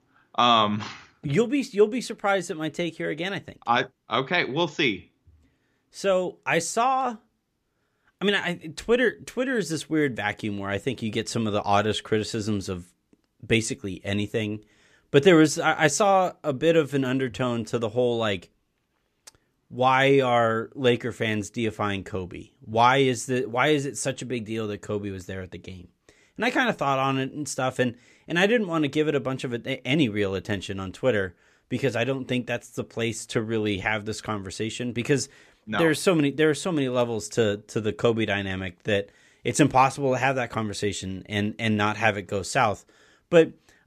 Um, you'll be you'll be surprised at my take here again. I think. I okay. We'll see. So I saw. I mean, I, Twitter Twitter is this weird vacuum where I think you get some of the oddest criticisms of basically anything. But there was I, I saw a bit of an undertone to the whole like why are laker fans deifying kobe why is the why is it such a big deal that kobe was there at the game and i kind of thought on it and stuff and and i didn't want to give it a bunch of a, any real attention on twitter because i don't think that's the place to really have this conversation because no. there's so many there are so many levels to to the kobe dynamic that it's impossible to have that conversation and and not have it go south but